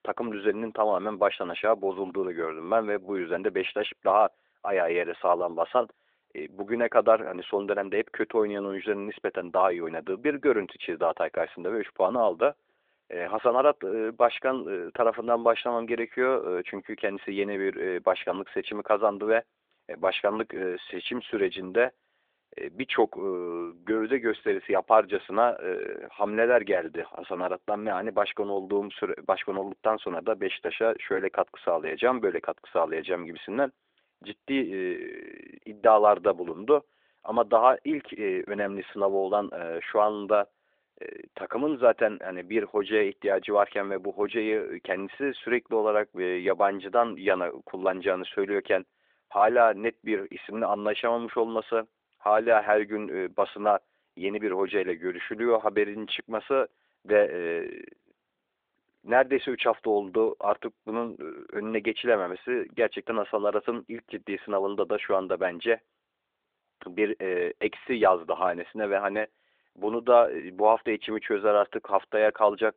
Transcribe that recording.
takım düzeninin tamamen baştan aşağı bozulduğunu gördüm ben ve bu yüzden de Beşiktaş daha ayağı yere sağlam basan bugüne kadar hani son dönemde hep kötü oynayan oyuncuların nispeten daha iyi oynadığı bir görüntü çizdi Atay karşısında ve 3 puanı aldı. Hasan Arat başkan tarafından başlamam gerekiyor. Çünkü kendisi yeni bir başkanlık seçimi kazandı ve başkanlık seçim sürecinde birçok gövde gösterisi yaparcasına hamleler geldi. Hasan Arat'tan yani başkan olduğum süre, başkan olduktan sonra da Beşiktaş'a şöyle katkı sağlayacağım, böyle katkı sağlayacağım gibisinden ciddi iddialarda bulundu. Ama daha ilk önemli sınavı olan şu anda takımın zaten hani bir hocaya ihtiyacı varken ve bu hocayı kendisi sürekli olarak yabancıdan yana kullanacağını söylüyorken hala net bir ismini anlaşamamış olması, hala her gün basına yeni bir hocayla görüşülüyor haberinin çıkması ve e, neredeyse 3 hafta oldu artık bunun önüne geçilememesi gerçekten aslanlar ilk ciddi sınavında da şu anda bence bir e, eksi yazdı hanesine ve hani bunu da bu hafta içimi çözer artık haftaya kalacak